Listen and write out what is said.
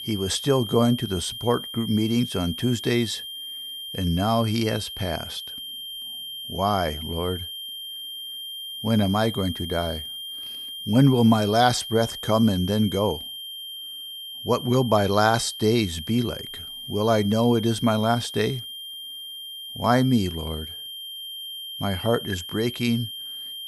He was still going to the support group meetings on Tuesdays, and now he has passed. Why, Lord? When am I going to die? When will my last breath come and then go? What will my last days be like? Will I know it is my last day? Why me, Lord? My heart is breaking,